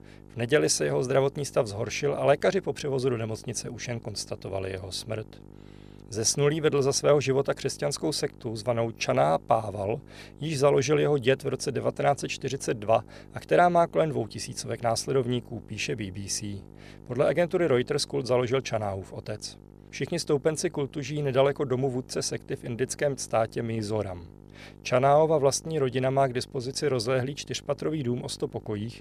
V neděli se jeho zdravotní stav zhoršil a lékaři po převozu do nemocnice už jen konstatovali jeho smrt. Ze Zesnulý vedl za svého života křesťanskou sektu zvanou Čaná Pával, již založil jeho dět v roce 1942 a která má kolem dvou tisícovek následovníků, píše BBC. Podle agentury Reuters kult založil Čanáův otec. Všichni stoupenci kultu žijí nedaleko domu vůdce sekty v indickém státě Mizoram. Čanáova vlastní rodina má k dispozici rozlehlý čtyřpatrový dům o sto pokojích,